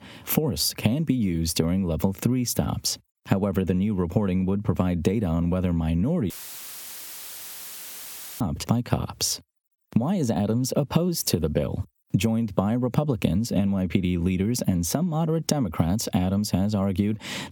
Force can be used during level 3 stops. However, the new reporting would provide data on whether minorities stopped by cops. Why is Adams opposed to the bill? Joined by Republicans, NYPD leaders, and some moderate Democrats, Adams has argued